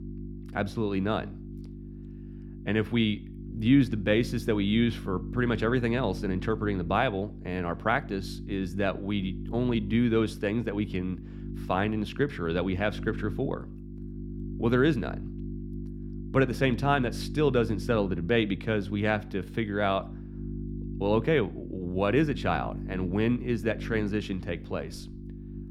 absolutely none and if we use the basis that we use for pretty much everything else in interpreting the bible and our practice is that we only do those things that we can find in the scripture or that we have scripture for well there is none but at the same time that still doesn't settle the debate because we have to figure out well, okay, what is a child? And when is that transition take place?